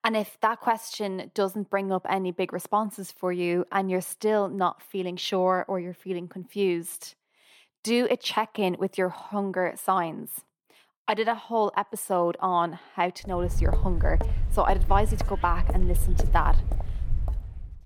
And if that question doesn't bring up any big responses for you and you're still not feeling sure or you're feeling confused, do a check in with your hunger signs. I did a whole episode on how to notice your hunger. So I'd advise you to go back and listen to that.